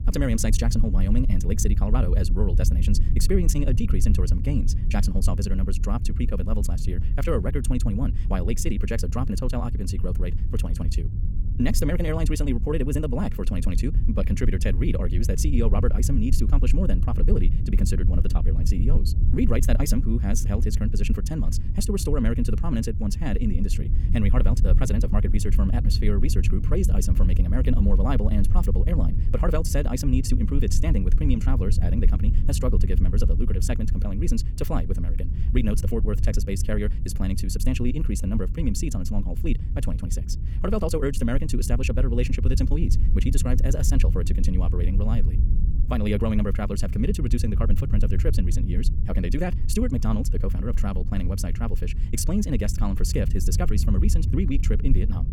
Optimarium cites Jackson Hole, Wyoming, and Lake City, Colorado as rural destinations experiencing a decrease in tourism gains. Jackson Hole saw visitor numbers drop to pre COVID levels last year after a record 2021, while Lake City projects a drop in its hotel occupancy growth rate for 2022. Next, American Airlines recently reported it was in the black for 2022, but contributor Ted Reed argues that CEO Robert Isom needs to accomplish more than profitability to be considered one of the top airline CEOs. Reed writes that ISOM, who has held his current position for 10 months, has to restore American to the prominence it once had in the industry. Henry Hartveldt, the president of market research firm Atmosphere Research Group, praised ISOM for making American a more reliable and profitable airline. But Hartveldt said ISOM needs to improve its standing with premium travelers, adding the company has struggled to give members of the lucrative segment compelling reasons to fly with American. Reed notes the Fort Worth, Texas based carrier. Is planning to substantially increase the number of premium seats on its long haul fleet by 2026. Hartlepelt also urged American to establish a better relationship with its employees, which he described as essential for it to continue operating reliably. Finally, a growing number of travelers have committed to reducing the carbon footprint of their trips in recent years. How can they do that? Stuart McDonald, the co-founder of travel planning website Travelfish, explains in a guest column for Skift his discoveries from a recent three-week trip in Vietnam.